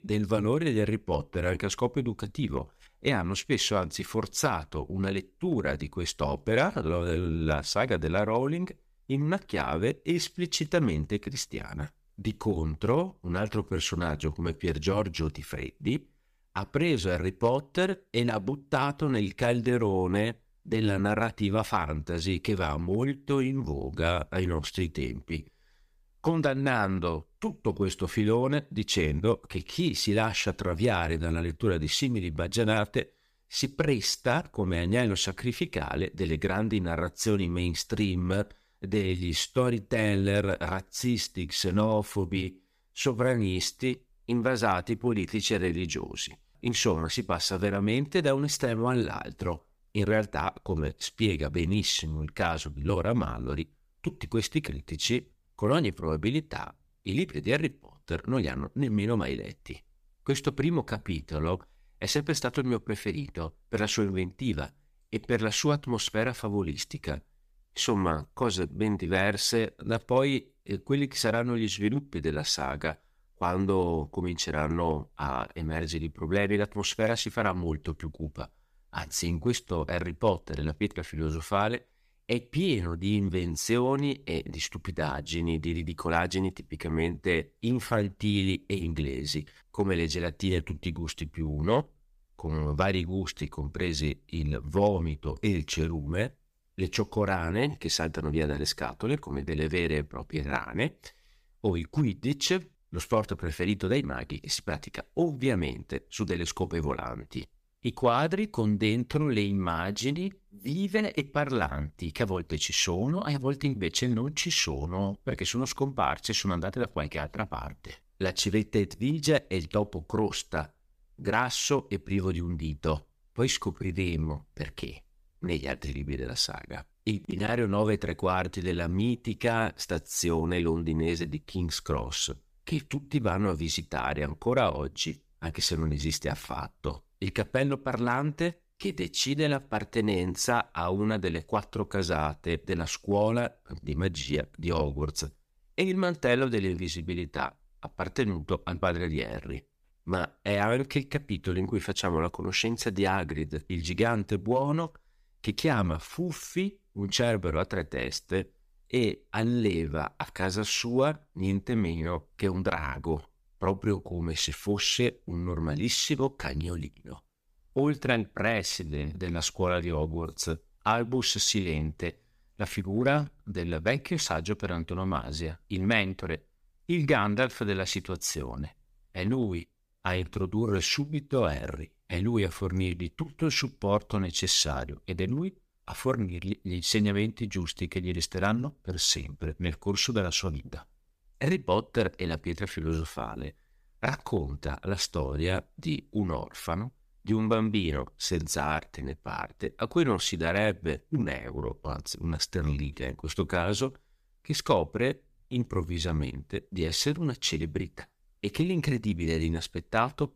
del valore di Harry Potter anche a scopo educativo, e hanno spesso anzi, forzato una lettura di quest'opera, la saga della Rowling, in una chiave esplicitamente cristiana. Di contro, un altro personaggio come Pier Giorgio di Freddi ha preso Harry Potter e l'ha buttato nel calderone della narrativa fantasy che va molto in voga ai nostri tempi, condannando tutto questo filone dicendo che chi si lascia traviare dalla lettura di simili bagianate si presta come agnello sacrificale delle grandi narrazioni mainstream, degli storyteller razzisti, xenofobi, sovranisti, invasati politici e religiosi. Insomma, si passa veramente da un estremo all'altro. In realtà, come spiega benissimo il caso di Laura Mallory, tutti questi critici, con ogni probabilità, i libri di Harry Potter non li hanno nemmeno mai letti. Questo primo capitolo è sempre stato il mio preferito per la sua inventiva e per la sua atmosfera favolistica. Insomma, cose ben diverse da poi eh, quelli che saranno gli sviluppi della saga. Quando cominceranno a emergere i problemi, l'atmosfera si farà molto più cupa. Anzi, in questo Harry Potter, la pietra filosofale, è pieno di invenzioni e di stupidaggini, di ridicolaggini tipicamente infantili e inglesi, come le gelatine a tutti i gusti più uno, con vari gusti, compresi il vomito e il cerume, le cioccorane che saltano via dalle scatole come delle vere e proprie rane, o il quidditch, lo sport preferito dai maghi, che si pratica ovviamente su delle scope volanti. I quadri con dentro le immagini vive e parlanti che a volte ci sono e a volte invece non ci sono, perché sono scomparse e sono andate da qualche altra parte. La civetta Etvigia è il topo crosta, grasso e privo di un dito. Poi scopriremo perché negli altri libri della saga. Il binario 9 e tre quarti della mitica stazione londinese di King's Cross, che tutti vanno a visitare ancora oggi, anche se non esiste affatto. Il cappello parlante che decide l'appartenenza a una delle quattro casate della scuola di magia di Hogwarts e il mantello dell'invisibilità appartenuto al padre di Harry, ma è anche il capitolo in cui facciamo la conoscenza di Hagrid, il gigante buono che chiama Fuffi, un cerbero a tre teste e alleva a casa sua niente meno che un drago. Proprio come se fosse un normalissimo cagnolino. Oltre al presidente della scuola di Hogwarts, Albus Silente, la figura del vecchio saggio per antonomasia, il mentore, il Gandalf della situazione. È lui a introdurre subito Harry, è lui a fornirgli tutto il supporto necessario ed è lui a fornirgli gli insegnamenti giusti che gli resteranno per sempre nel corso della sua vita. Harry Potter e la pietra filosofale racconta la storia di un orfano, di un bambino senza arte né parte, a cui non si darebbe un euro, anzi una sterlina in questo caso, che scopre improvvisamente di essere una celebrità e che l'incredibile e l'inaspettato